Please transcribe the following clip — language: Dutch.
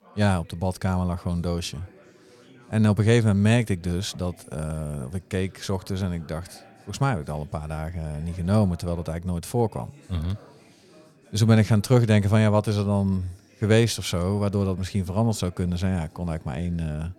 Ja, op de badkamer lag gewoon een doosje. En op een gegeven moment merkte ik dus dat uh, of ik keek s ochtends en ik dacht: volgens mij heb ik dat al een paar dagen niet genomen, terwijl dat eigenlijk nooit voorkwam. Mm-hmm. Dus toen ben ik gaan terugdenken van: ja, wat is er dan geweest of zo? Waardoor dat misschien veranderd zou kunnen zijn. Ja, ik kon eigenlijk maar één uh,